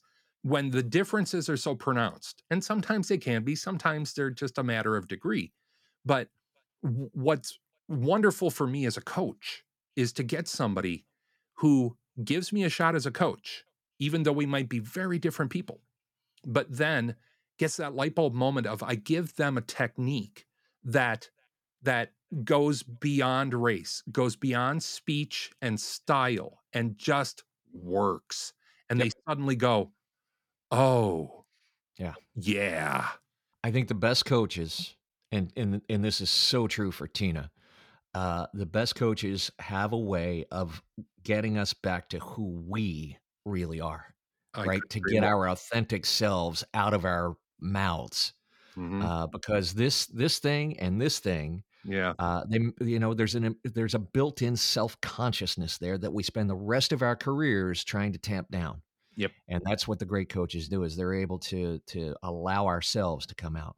when the differences are so pronounced and sometimes they can be, sometimes they're just a matter of degree, but w- what's wonderful for me as a coach is to get somebody who gives me a shot as a coach even though we might be very different people but then gets that light bulb moment of i give them a technique that that goes beyond race goes beyond speech and style and just works and yeah. they suddenly go oh yeah yeah i think the best coaches and and, and this is so true for tina uh, the best coaches have a way of getting us back to who we really are I right to get really. our authentic selves out of our mouths mm-hmm. uh, because this this thing and this thing yeah uh, they you know there's an there's a built-in self-consciousness there that we spend the rest of our careers trying to tamp down yep and that's what the great coaches do is they're able to to allow ourselves to come out